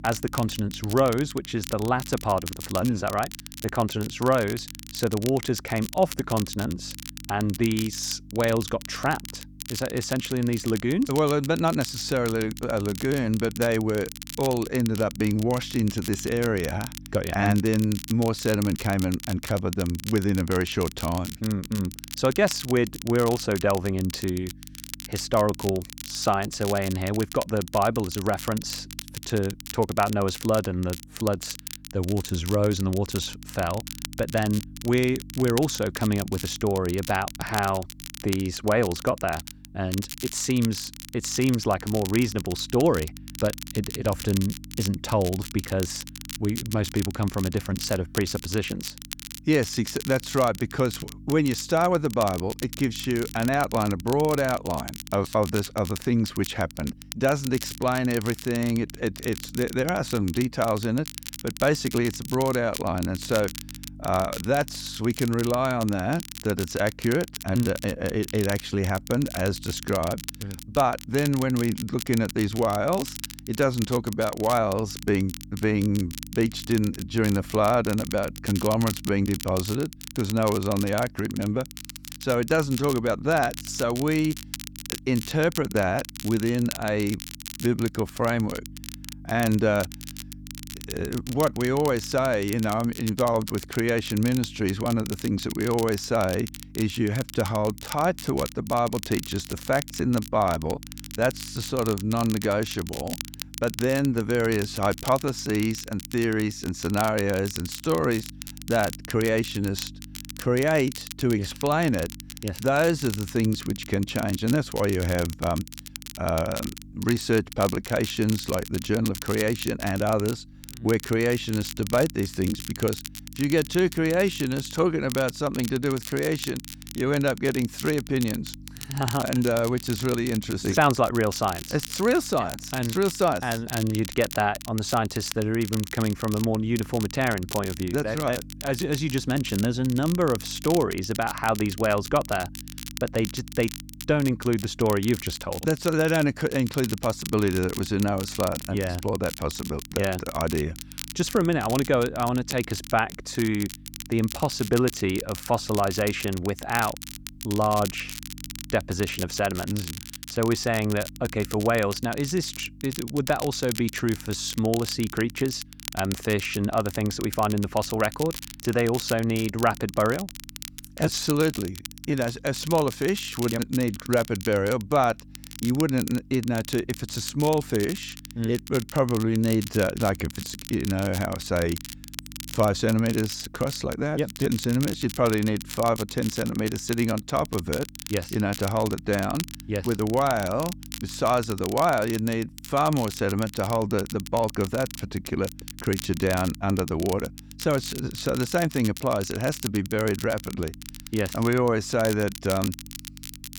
as the continents rose, which is the latter part of the flood, mm. is that right? The continents rose, so the waters came off the continents, and these whales got trapped. Is that essentially in these lagoons? Well, but not necessarily a lagoon, but they were all ended up being washed into this area. Got you. And then more sediment came and covered them within a very short time. Mm-hmm. So I guess we'd, we're also delving into historical science away in here. We've got the Bible as a reference to talk about Noah's flood and the floods, the waters rose and the waters fell. But then we, we're also coming up with a story about how these whales got there. And it seems it seems like a more reasonable story, but it, it often isn't told because we most people come from a different set of presuppositions. Yes, that's right because when you start with the Bible, it gives you an outline, a broad outline of, of this of the things which happened. It doesn't explain everything. It, it, it's, there are some details in it, but basically it's a broad outline. and so, uh, that's we can rely on that that it's accurate and mm. uh, it, it actually happened as described. Yeah. But then when we look in at these whales, it doesn't talk about whales being being beached in during the flood and about conglomerates being deposited because Noah was on the Ark, remember? So it doesn't talk about that. So we interpret that within a biblical framework and. Uh, uh, what we always say, you know, I'm involved with creation ministries. One of the things that we always say is you have to hold tight to what the Bible teaches, the facts in the Bible. That's the sort of non negotiable. But then the various hypotheses and theories and scenarios and stories that creationists create to explain it, yes. those are the things which can change. And that's why you have um, uh, research publications like the Journal of Creation and others. Where creationists debate these things, because if you get two creationists talking about something to do with creation, you end up getting three opinions, and uh, which is really interesting. It sounds like real science. It's real science. And, it's real science. And, and, and you'd get that on the scientists that are even coming from a more uniformitarian point of view. That's they're, right. They're, as as you just mentioned, there's a number of stories about how these whales got there, but they just they. Don't include the story you've just told. That's. They don't include the possibility that it was a Noah's flood, and yeah. explore that possibility that yeah. idea. Just for a minute, I want to go. I want to take us back to the impossibility of fossilization without large deposition of sediments. Mm-hmm. So we're saying that okay, for whales now, is this would that also be true for smaller sea creatures and fish and other things that we find in the fossil record? Do they also need rapid burial? Because- Absolutely. You know, a smaller fish would not yep. need rapid burial, but you wouldn't, you know, to, if it's a small fish, mm. it would probably need, uh, like, if it's, you know, how say five centimeters across, like that, yep. 10 centimeters, you'd probably need five or 10 centimeters sitting on top of it, yes. you know, to hold it down. Yes. With a whale, the size of the whale, you'd need far more sediment to hold the, the bulk of that particular creature down under the water. So it's, So the same thing applies, it has to be buried rapidly. Yes. And we always say that, um,